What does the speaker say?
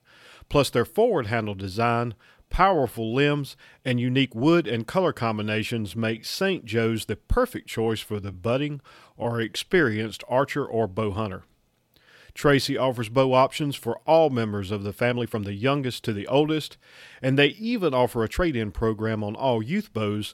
plus their forward handle design Powerful limbs, and unique wood and color combinations make St. Joe's the perfect choice for the budding or experienced archer or bow hunter. Tracy offers bow options for all members of the family from the youngest to the oldest, and they even offer a trade in program on all youth bows